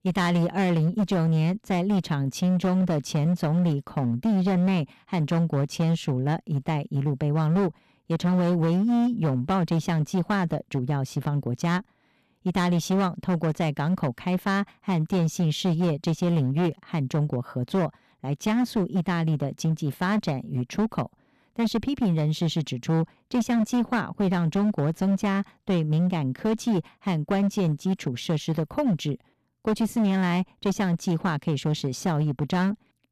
意大利二零一九年在立场亲中的前总理孔蒂任内，和中国签署了一带一路备忘录，也成为唯一拥抱这项计划的主要西方国家。意大利希望透过在港口开发和电信事业这些领域和中国合作，来加速意大利的经济发展与出口。但是，批评人士是指出，这项计划会让中国增加对敏感科技和关键基础设施的控制。过去四年来，这项计划可以说是效益不彰